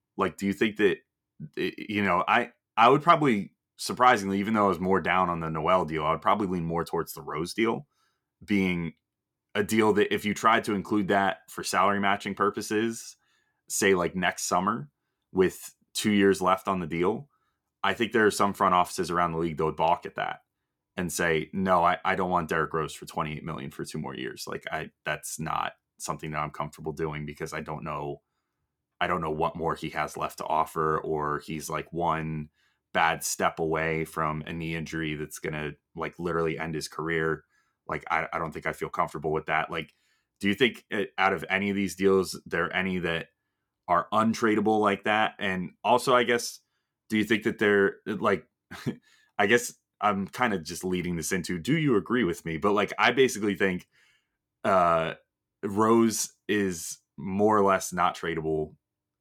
like do you think that you know i i would probably surprisingly, even though I was more down on the Noel deal, I would probably lean more towards the Rose deal being a deal that if you tried to include that for salary matching purposes, say like next summer with two years left on the deal, I think there are some front offices around the league that would balk at that and say, no, I I don't want Derek Rose for 28 million for two more years. Like I that's not something that I'm comfortable doing because I don't know I don't know what more he has left to offer or he's like one bad step away from a knee injury. That's going to like literally end his career. Like, I, I don't think I feel comfortable with that. Like, do you think it, out of any of these deals, there are any that are untradeable like that. And also, I guess, do you think that they're like, I guess I'm kind of just leading this into, do you agree with me? But like, I basically think, uh, Rose is more or less not tradable.